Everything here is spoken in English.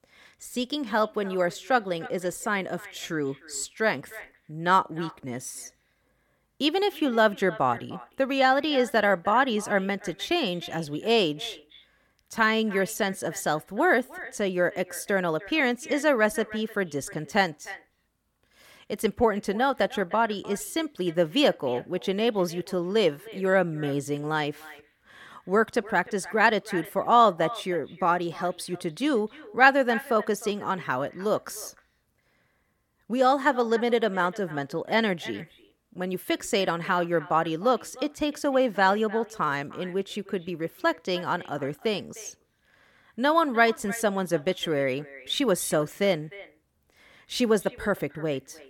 Seeking help when you are struggling is a sign of true strength, not weakness. Even if you loved your body, the reality is that our bodies are meant to change as we age. Tying your sense of self worth to your external appearance is a recipe for discontent. It's important to note that your body is simply the vehicle which enables you to live your amazing life. Work to practice gratitude for all that your body helps you to do rather than focusing on how it looks. We all have a limited amount of mental energy. When you fixate on how your body looks, it takes away valuable time in which you could be reflecting on other things. No one writes in someone's obituary, She was so thin. She was the perfect weight.